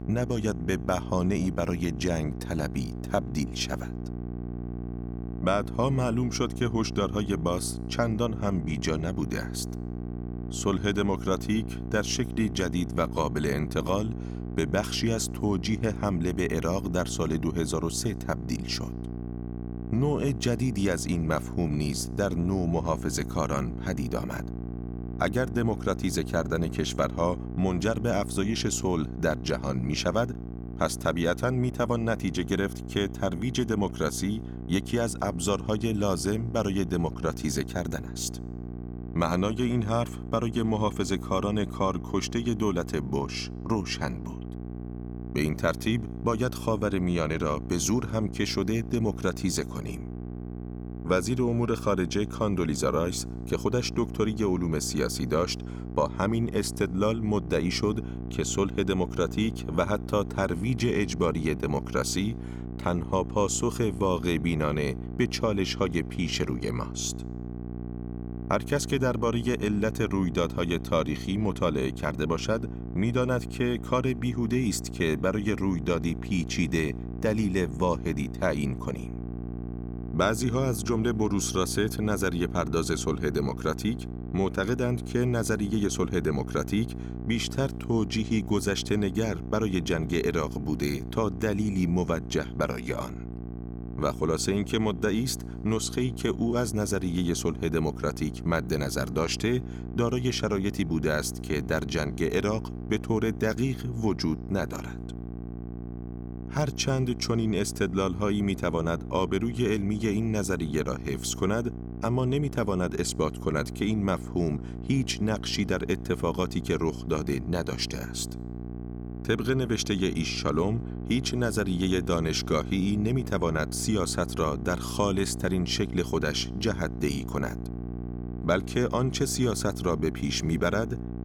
نباید به بهانه‌ای برای جنگ طلبی تبدیل شود. بعدها معلوم شد که هشدارهای باس چندان هم بیجا نبوده است. صلح دموکراتیک در شکلی جدید و قابل انتقال به بخشی از توجیه حمله به عراق در سال 2003 تبدیل شد. نوع جدیدی از این مفهوم نیز در نوع محافظ کاران پدید آمد. اگر دموکراتیزه کردن کشورها منجر به افزایش صلح در جهان می شود، پس طبیعتا میتوان نتیجه گرفت که ترویج دموکراسی یکی از ابزارهای لازم برای دموکراتیزه کردن است. معنای این حرف برای محافظه کاران کار کشته دولت بش روشن بود. به این ترتیب باید خاور میانه را به زور هم که شده دموکراتیزه کنیم. وزیر امور خارجه کاندولیزا رایس که خودش دکتری علوم سیاسی داشت با همین استدلال مدعی شد که صلح دموکراتیک و حتی ترویج اجباری دموکراسی تنها پاسخ واقع بینانه به چالش های پیش روی ماست. هر کس که درباره علت رویدادهای تاریخی مطالعه کرده باشد میداند که کار بیهوده است که برای رویدادی پیچیده دلیل واحدی تعیین کنیم. بعضی ها از جمله بروس راست نظریه پرداز صلح دموکراتیک معتقدند که نظریه صلح دموکراتیک بیشتر توجیهی گذشته نگر برای جنگ عراق بوده تا دلیلی موجه برای آن و خلاصه اینکه مدعی است نسخه ای که او از نظریه صلح دموکراتیک مد نظر داشته دارای شرایطی بوده است که در جنگ عراق به طور دقیق وجود ندارد هرچند چون این استدلال هایی می تواند آبروی علمی این نظریه را حفظ کند، اما نمی تواند اثبات کند که این مفهوم هیچ نقشی در اتفاقاتی که رخ داده نداشته است. طبق نوشته ایش هیچ نظریه دانشگاهی نمی تواند سیاست را در خالص ترین شکل خودش جهت دهی کند. بلکه آنچه سیاست را به پیش می برد،